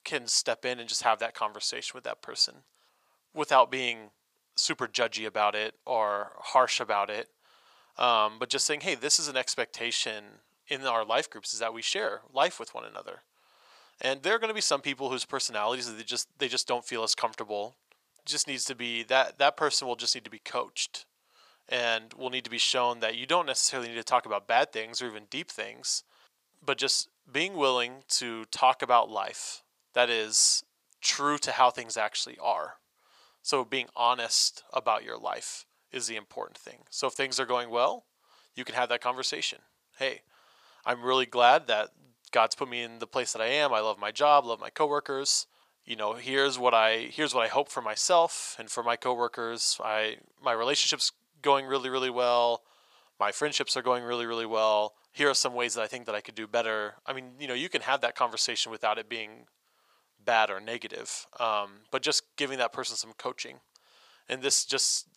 can step in and just have that conversation with that person without being super judgy about it or harsh about it um, but just saying hey this is an expectation in our life groups is that we share life with one another and there are going to be some people whose personalities they just they just don't feel as comfortable just needs to be that that person will just need to be coached and will need to be shown that you don't necessarily need to talk about bad things or even deep things but just being willing to talk about life that is true to how things actually are so being honest about your life is the important thing so if things are going well you can have that conversation hey i'm really glad that god's put me in the place that i am i love my job love my coworkers you know here's what i here's what i hope for myself and for my coworkers i my relationships going really really well my friendships are going really really well here are some ways that i think that i could do better i mean you know you can have that conversation without it being bad or negative um, but just giving that person some coaching and this just